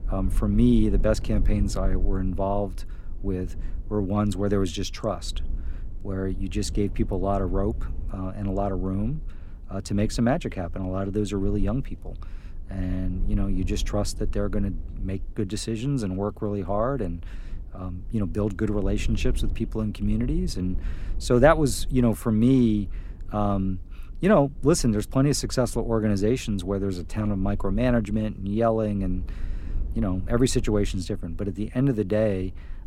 um, for me the best campaigns i were involved with were ones where there was just trust where you just gave people a lot of rope uh, and a lot of room uh, to make some magic happen a lot of those are really young people and you know, you just trust that they're going to make good decisions and work really hard, and um, you know, build good relationships with people in communities. And so that was, you know, for me, um, you know, listen, there's plenty of successful organizations where there's a ton of micromanagement and yelling, and you know, every situation is different. But at the end of the day,